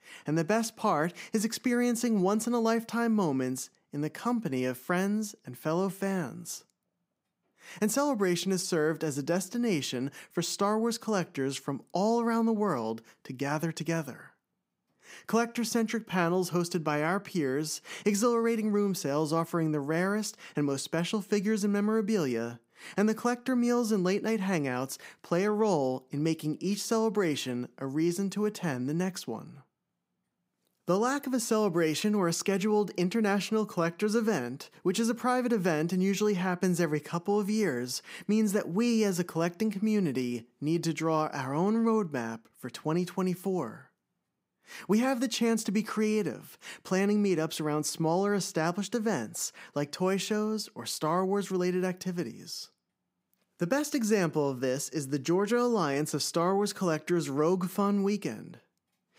And the best part is experiencing once in a lifetime moments in the company of friends and fellow fans. And Celebration is served as a destination for Star Wars collectors from all around the world to gather together. Collector-centric panels hosted by our peers, exhilarating room sales offering the rarest and most special figures and memorabilia, and the collector meals and late-night hangouts play a role in making each Celebration a reason to attend the next one. The lack of a celebration or a scheduled international collectors event, which is a private event and usually happens every couple of years, means that we as a collecting community need to draw our own roadmap for 2024. We have the chance to be creative, planning meetups around smaller established events like toy shows or Star Wars related activities. The best example of this is the Georgia Alliance of Star Wars Collectors Rogue Fun Weekend.